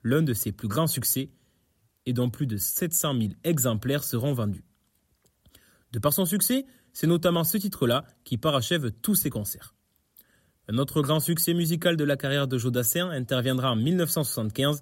l'un de ses plus grands succès et dont plus de 700 000 exemplaires seront vendus. De par son succès, c'est notamment ce titre-là qui parachève tous ses concerts. Un autre grand succès musical de la carrière de Joe Dacien interviendra en